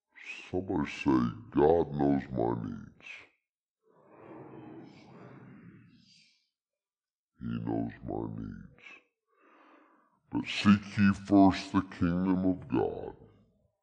Somebody say, God knows my needs. He knows my needs, but seek ye first the kingdom of God.